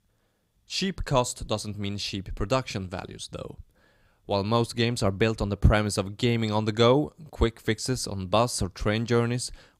Cheap cost doesn't mean cheap production values, though. While most games are built on the premise of gaming on the go, quick fixes on bus or train journeys,